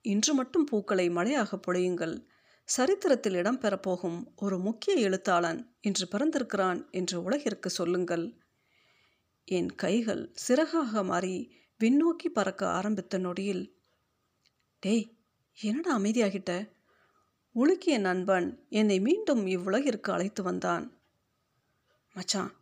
இன்று மட்டும் பூக்களை மழையாக பொழியுங்கள் சரித்திரத்தில் இடம் பெறப்போகும் ஒரு முக்கிய எழுத்தாளன் இன்று பிறந்திருக்கிறான் என்று உலகிற்கு சொல்லுங்கள் என் கைகள் சிறகாக மாறி விண்ணோக்கி பறக்க ஆரம்பித்த நொடியில் டேய் என்னடா அமைதியாகிட்ட உலுக்கிய நண்பன் என்னை மீண்டும் இவ்வுலகிற்கு அழைத்து வந்தான்